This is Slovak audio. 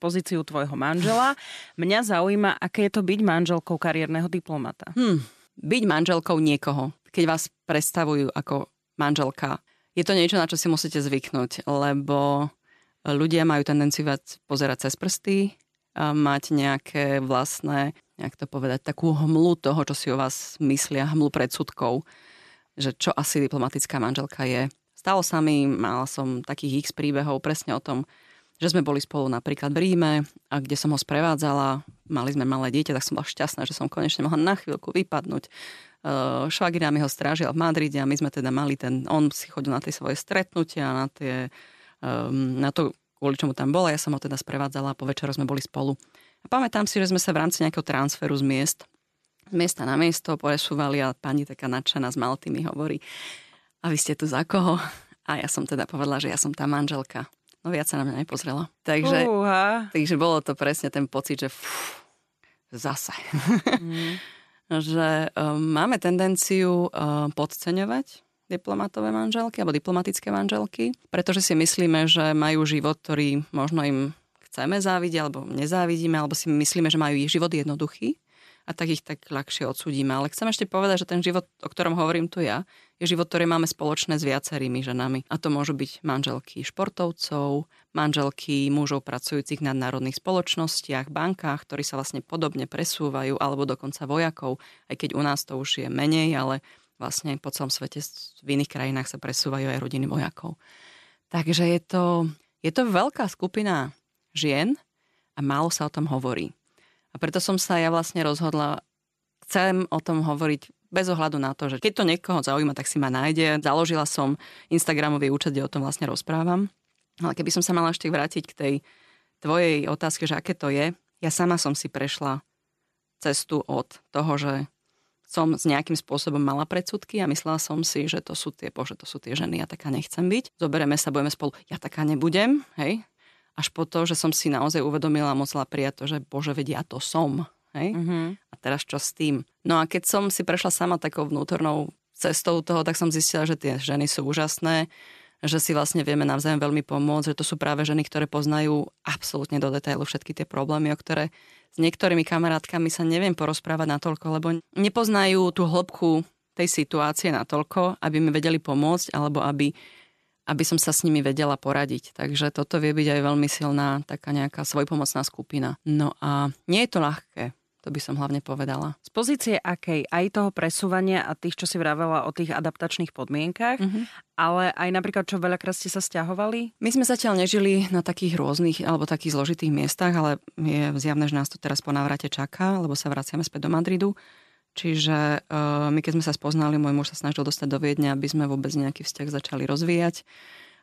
pozíciu tvojho manžela. Mňa zaujíma, aké je to byť manželkou kariérneho diplomata. Hmm. Byť manželkou niekoho. Keď vás predstavujú ako manželka, je to niečo, na čo si musíte zvyknúť, lebo ľudia majú tendenciu pozerať cez prsty, a mať nejaké vlastné, nejak to povedať, takú hmlu toho, čo si o vás myslia, hmlu predsudkov, že čo asi diplomatická manželka je. Stalo sa mi, mala som takých x príbehov presne o tom, že sme boli spolu napríklad v Ríme, a kde som ho sprevádzala, mali sme malé dieťa, tak som bola šťastná, že som konečne mohla na chvíľku vypadnúť. Uh, Švagina mi ho strážila v Madride a my sme teda mali ten, on si chodil na tie svoje stretnutia, na, tie, um, na to, kvôli čomu tam bola, ja som ho teda sprevádzala a po večero sme boli spolu. A pamätám si, že sme sa v rámci nejakého transferu z miest, z miesta na miesto, poresúvali a pani taká nadšená s Malty hovorí, a vy ste tu za koho? A ja som teda povedala, že ja som tá manželka. No viac sa na mňa nepozrela. Takže, uh, takže bolo to presne ten pocit, že... Zase. Mm. že máme tendenciu podceňovať diplomatové manželky, alebo diplomatické manželky, pretože si myslíme, že majú život, ktorý možno im chceme závidieť alebo nezávidíme, alebo si myslíme, že majú ich život jednoduchý a tak ich tak ľahšie odsudíme. Ale chcem ešte povedať, že ten život, o ktorom hovorím tu ja, je život, ktorý máme spoločné s viacerými ženami. A to môžu byť manželky športovcov, manželky mužov pracujúcich na národných spoločnostiach, bankách, ktorí sa vlastne podobne presúvajú, alebo dokonca vojakov, aj keď u nás to už je menej, ale vlastne po celom svete v iných krajinách sa presúvajú aj rodiny vojakov. Takže je to, je to veľká skupina žien a málo sa o tom hovorí. A preto som sa ja vlastne rozhodla, chcem o tom hovoriť bez ohľadu na to, že keď to niekoho zaujíma, tak si ma nájde. Založila som Instagramový účet, kde o tom vlastne rozprávam. Ale keby som sa mala ešte vrátiť k tej tvojej otázke, že aké to je, ja sama som si prešla cestu od toho, že som s nejakým spôsobom mala predsudky a myslela som si, že to sú tie, bože, to sú tie ženy, ja taká nechcem byť. Zobereme sa, budeme spolu, ja taká nebudem, hej, až po to, že som si naozaj uvedomila a mohla prijať to, že Bože, vedia, to som. Hej? Uh-huh. A teraz čo s tým? No a keď som si prešla sama takou vnútornou cestou toho, tak som zistila, že tie ženy sú úžasné, že si vlastne vieme navzájom veľmi pomôcť, že to sú práve ženy, ktoré poznajú absolútne do detajlu všetky tie problémy, o ktoré s niektorými kamarátkami sa neviem porozprávať natoľko, lebo nepoznajú tú hĺbku tej situácie natoľko, aby mi vedeli pomôcť alebo aby aby som sa s nimi vedela poradiť. Takže toto vie byť aj veľmi silná taká nejaká svojpomocná skupina. No a nie je to ľahké, to by som hlavne povedala. Z pozície akej aj toho presúvania a tých, čo si vravela o tých adaptačných podmienkach, mm-hmm. ale aj napríklad, čo veľakrát ste sa stiahovali. My sme zatiaľ nežili na takých rôznych alebo takých zložitých miestach, ale je zjavné, že nás to teraz po návrate čaká, lebo sa vraciame späť do Madridu. Čiže uh, my keď sme sa spoznali, môj muž sa snažil dostať do Viedne, aby sme vôbec nejaký vzťah začali rozvíjať,